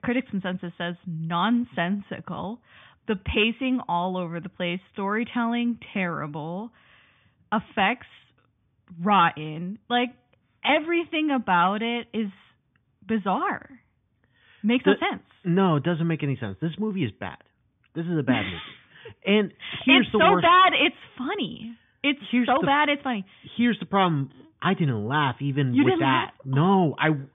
critics and census says nonsensical the pacing all over the place storytelling terrible effects rotten like everything about it is bizarre makes the, no sense no it doesn't make any sense this movie is bad this is a bad movie and here's it's the so worst. bad it's funny it's here's so the, bad it's funny here's the problem I didn't laugh even you with that. Laugh. No, I